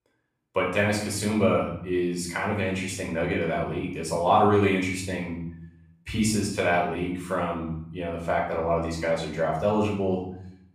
but Dennis Kasumba is kind of an interesting nugget of that league. There's a lot of really interesting pieces to that league, from you know, the fact that a lot of these guys are draft eligible